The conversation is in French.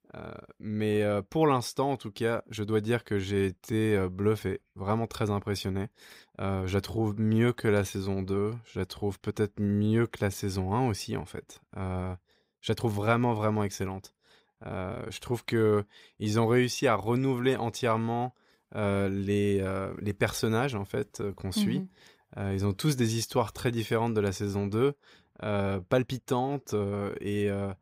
euh, mais euh, pour l'instant en tout cas je dois dire que j'ai été euh, bluffé vraiment très impressionné euh, je la trouve mieux que la saison 2 je la trouve peut-être mieux que la saison 1 aussi en fait euh, je la trouve vraiment vraiment excellente. Euh, je trouve que ils ont réussi à renouveler entièrement euh, les, euh, les personnages en fait euh, qu'on suit. Mmh. Euh, ils ont tous des histoires très différentes de la saison 2, euh, palpitantes euh, et